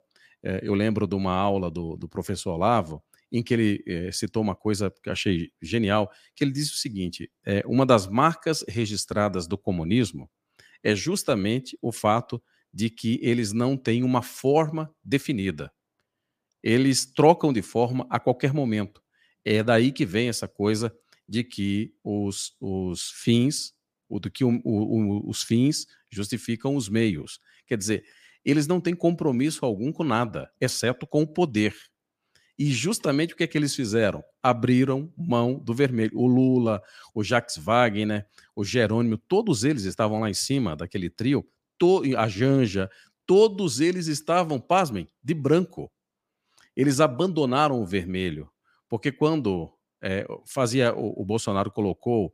Eu lembro de uma aula do, do professor Olavo, em que ele é, citou uma coisa que eu achei genial, que ele disse o seguinte: é, uma das marcas registradas do comunismo é justamente o fato de que eles não têm uma forma definida. Eles trocam de forma a qualquer momento. É daí que vem essa coisa de que os, os fins, do que o, o, o, os fins justificam os meios. Quer dizer. Eles não têm compromisso algum com nada, exceto com o poder. E justamente o que, é que eles fizeram? Abriram mão do vermelho. O Lula, o Jax Wagner, né? o Jerônimo, todos eles estavam lá em cima daquele trio, a Janja, todos eles estavam, pasmem, de branco. Eles abandonaram o vermelho, porque quando é, fazia o, o Bolsonaro colocou,